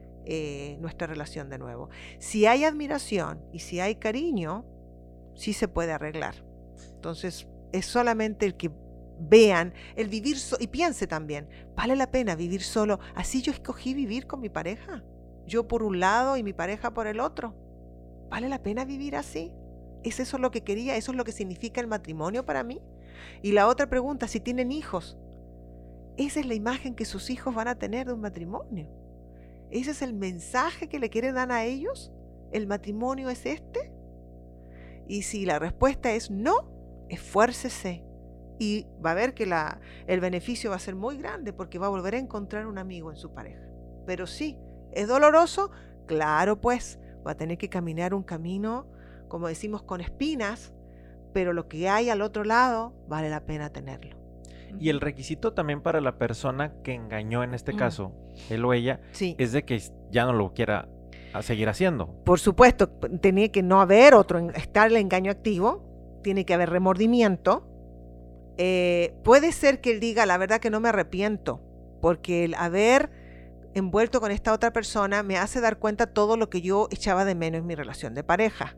eh, nuestra relación de nuevo. Si hay admiración y si hay cariño, sí se puede arreglar. Entonces es solamente el que Vean, el vivir so- y piense también, ¿vale la pena vivir solo? ¿Así yo escogí vivir con mi pareja? ¿Yo por un lado y mi pareja por el otro? ¿Vale la pena vivir así? ¿Es eso lo que quería? ¿Es ¿Eso es lo que significa el matrimonio para mí? Y la otra pregunta: si tienen hijos, ¿esa es la imagen que sus hijos van a tener de un matrimonio? ¿Ese es el mensaje que le quieren dar a ellos? ¿El matrimonio es este? Y si la respuesta es no, esfuércese. Y va a ver que la, el beneficio va a ser muy grande porque va a volver a encontrar un amigo en su pareja. Pero sí, es doloroso. Claro, pues va a tener que caminar un camino, como decimos, con espinas, pero lo que hay al otro lado vale la pena tenerlo. Y el requisito también para la persona que engañó en este caso, mm. él o ella, sí. es de que ya no lo quiera a seguir haciendo. Por supuesto, tiene que no haber otro, estar el engaño activo, tiene que haber remordimiento. Eh, puede ser que él diga, la verdad que no me arrepiento, porque el haber envuelto con esta otra persona me hace dar cuenta de todo lo que yo echaba de menos en mi relación de pareja.